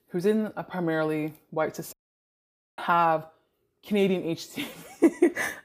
who's in a primarily white society, have Canadian HC.